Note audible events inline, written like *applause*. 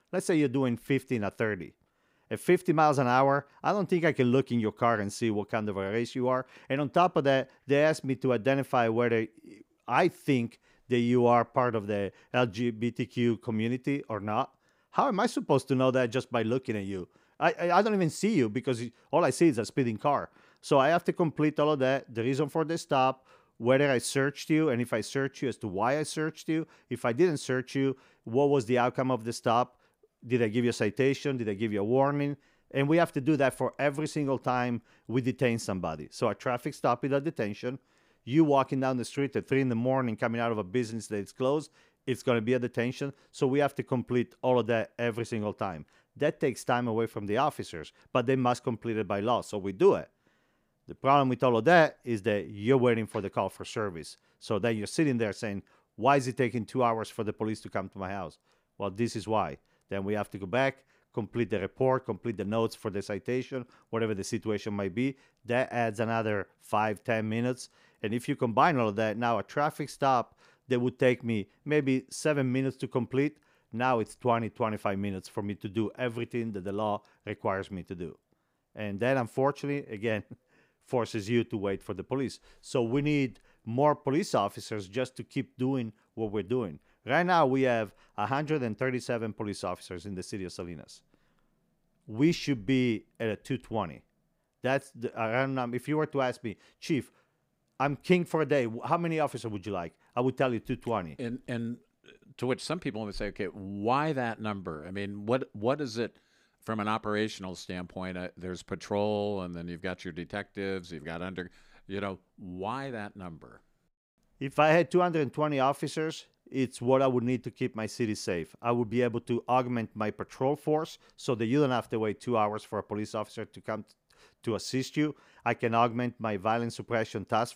let's say you're doing 15 or 30 at 50 miles an hour i don't think i can look in your car and see what kind of a race you are and on top of that they asked me to identify whether i think that you are part of the lgbtq community or not how am i supposed to know that just by looking at you i, I don't even see you because all i see is a speeding car so i have to complete all of that the reason for the stop whether i searched you and if i searched you as to why i searched you if i didn't search you what was the outcome of the stop did I give you a citation? Did I give you a warning? And we have to do that for every single time we detain somebody. So, a traffic stop is a detention. You walking down the street at three in the morning, coming out of a business that's closed, it's going to be a detention. So, we have to complete all of that every single time. That takes time away from the officers, but they must complete it by law. So, we do it. The problem with all of that is that you're waiting for the call for service. So, then you're sitting there saying, Why is it taking two hours for the police to come to my house? Well, this is why. Then we have to go back, complete the report, complete the notes for the citation, whatever the situation might be. That adds another five, 10 minutes. And if you combine all of that, now a traffic stop that would take me maybe seven minutes to complete, now it's 20, 25 minutes for me to do everything that the law requires me to do. And that unfortunately again *laughs* forces you to wait for the police. So we need more police officers just to keep doing what we're doing. Right now, we have 137 police officers in the city of Salinas. We should be at a 220. That's the I know, If you were to ask me, Chief, I'm king for a day, how many officers would you like? I would tell you 220. And, and to which some people would say, Okay, why that number? I mean, what, what is it from an operational standpoint? Uh, there's patrol, and then you've got your detectives, you've got under, you know, why that number? If I had 220 officers, it's what I would need to keep my city safe. I would be able to augment my patrol force so that you don't have to wait two hours for a police officer to come t- to assist you. I can augment my violent suppression task